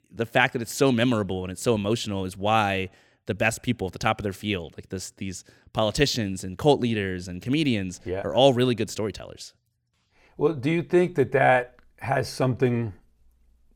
the fact that it's so memorable and it's so emotional is why the best people at the top of their field, like this, these politicians and cult leaders and comedians, yeah. are all really good storytellers. Well, do you think that that has something